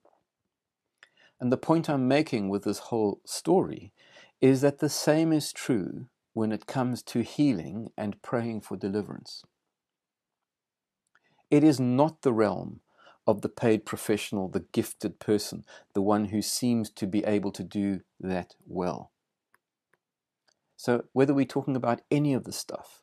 And the point I'm making with this whole story is that the same is true when it comes to healing and praying for deliverance. It is not the realm of the paid professional, the gifted person, the one who seems to be able to do that well. So, whether we're talking about any of the stuff,